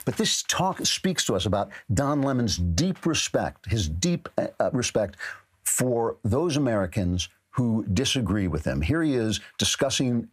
But this talk speaks to us about Don Lemon's deep respect, his deep uh, respect for those Americans who disagree with him here he is discussing